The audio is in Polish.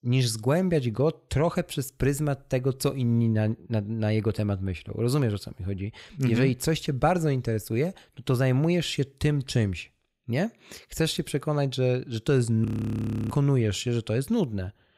niż zgłębiać go trochę przez pryzmat tego, co inni na, na, na jego temat myślą. Rozumiesz, o co mi chodzi. Mm-hmm. Jeżeli coś cię bardzo interesuje, to, to zajmujesz się tym czymś. Nie? Chcesz się przekonać, że, że to jest nudne, przekonujesz się, że to jest nudne.